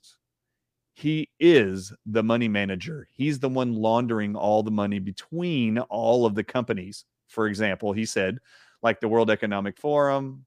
he is the money manager. He's the one laundering all the money between all of the companies. For example, he said, like the World Economic Forum,